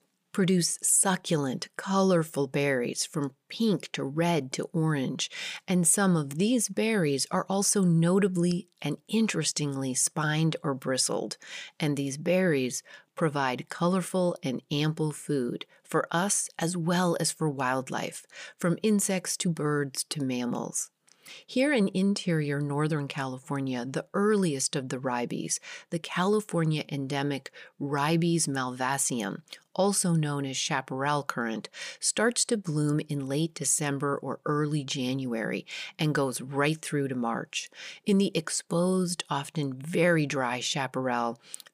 produce succulent colorful berries from pink to red to orange and some of these berries are also notably and interestingly spined or bristled and these berries provide colorful and ample food for us as well as for wildlife from insects to birds to mammals. here in interior northern california the earliest of the ribes the california endemic ribes malvasium. Also known as chaparral current, starts to bloom in late December or early January and goes right through to March. In the exposed, often very dry chaparral,